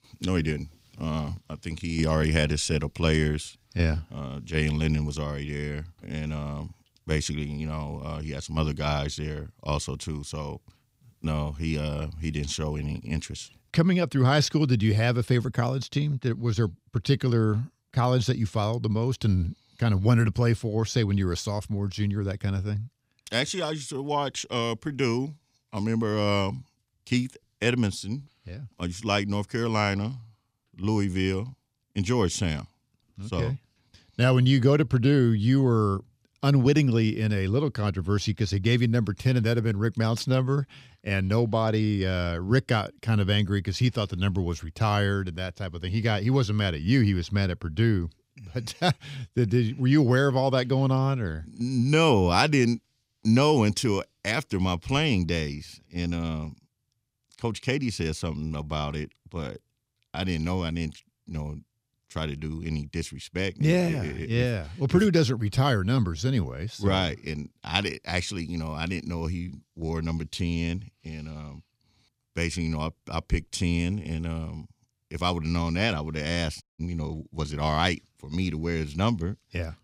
No, he didn't. Uh, I think he already had his set of players. Yeah, uh, Jay and Linnan was already there, and um, basically, you know, uh, he had some other guys there also too. So, no, he uh, he didn't show any interest. Coming up through high school, did you have a favorite college team? Did, was there a particular college that you followed the most and kind of wanted to play for? Say when you were a sophomore, junior, that kind of thing. Actually, I used to watch uh, Purdue. I remember um, Keith Edmondson. Yeah, I just like North Carolina, Louisville, and Georgetown. Okay. So, now, when you go to Purdue, you were unwittingly in a little controversy because they gave you number ten, and that have been Rick Mount's number. And nobody, uh, Rick got kind of angry because he thought the number was retired and that type of thing. He got he wasn't mad at you; he was mad at Purdue. But were you aware of all that going on? Or no, I didn't know until after my playing days. And uh, Coach Katie said something about it, but I didn't know. I didn't you know try to do any disrespect. Yeah. It, it, yeah. Well, it, Purdue doesn't retire numbers anyways. So. Right. And I didn't actually, you know, I didn't know he wore number 10 and um basically, you know, I, I picked 10 and um if I would have known that, I would have asked him, you know, was it all right for me to wear his number. Yeah.